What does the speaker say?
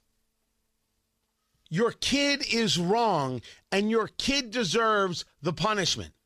your kid is wrong, and your kid deserves the punishment.